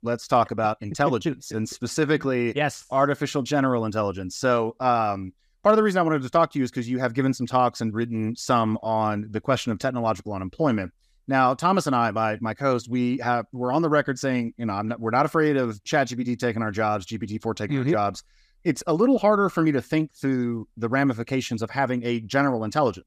let's talk about intelligence and specifically yes. artificial general intelligence so um, part of the reason i wanted to talk to you is because you have given some talks and written some on the question of technological unemployment now thomas and i by my coast we have we're on the record saying you know I'm not, we're not afraid of chat gpt taking our jobs gpt-4 taking mm-hmm. our jobs it's a little harder for me to think through the ramifications of having a general